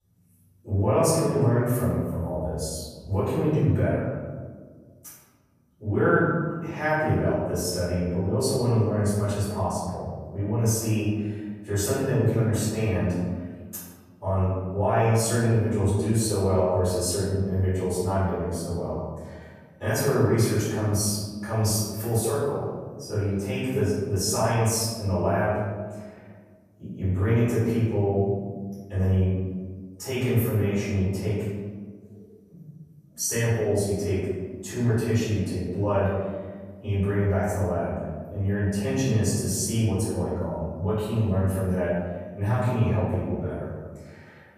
what else can we learn from from all this what can we do better we're happy about this study but we also want to learn as much as possible we want to see if there's something that we can understand on why certain individuals do so well versus certain individuals not doing so well and that's where research comes comes full circle so you take the the science in the lab you bring it to people and then you Take information, you take samples, you take tumor tissue, you take blood, and you bring it back to the lab. And your intention is to see what's going on. What can you learn from that? And how can you help people better?